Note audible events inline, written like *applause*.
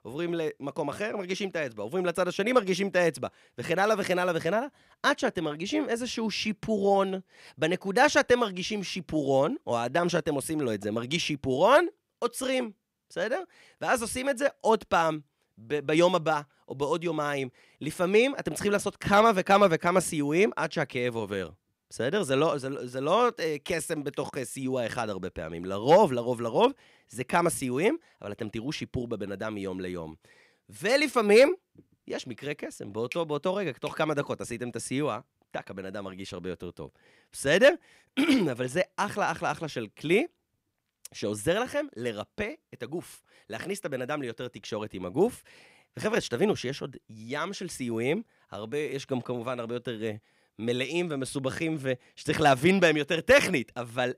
עוברים למקום אחר, מרגישים את האצבע. עוברים לצד השני, מרגישים את האצבע. וכן הלאה וכן הלאה וכן הלאה, עד שאתם מרגישים איזשהו שיפורון. בנקודה שאתם מרגישים שיפורון, או האדם שאתם עושים לו את זה, מרגיש שיפורון, עוצרים, בסדר? ואז עושים את זה עוד פעם, ב- ביום הבא, או בעוד יומיים. לפעמים אתם צריכים לעשות כמה וכמה וכמה סיועים עד שהכאב עובר. בסדר? זה לא, זה, זה לא uh, קסם בתוך uh, סיוע אחד הרבה פעמים. לרוב, לרוב, לרוב, זה כמה סיועים, אבל אתם תראו שיפור בבן אדם מיום ליום. ולפעמים, יש מקרה קסם, באותו, באותו רגע, תוך כמה דקות עשיתם את הסיוע, טק, הבן אדם מרגיש הרבה יותר טוב. בסדר? *coughs* אבל זה אחלה, אחלה, אחלה של כלי שעוזר לכם לרפא את הגוף. להכניס את הבן אדם ליותר תקשורת עם הגוף. וחבר'ה, שתבינו שיש עוד ים של סיועים, הרבה, יש גם כמובן הרבה יותר... מלאים ומסובכים ושצריך להבין בהם יותר טכנית, אבל